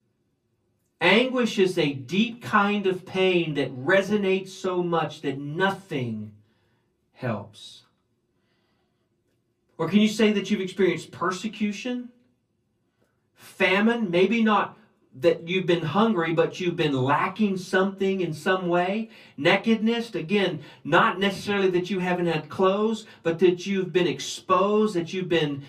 Anguish is a deep kind of pain that resonates so much that nothing helps. Or can you say that you've experienced persecution? famine maybe not that you've been hungry but you've been lacking something in some way nakedness again not necessarily that you haven't had clothes but that you've been exposed that you've been